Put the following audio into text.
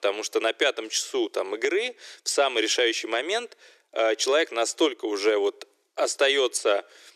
что на пятом часу там, игры, в самый решающий момент, человек настолько уже вот остается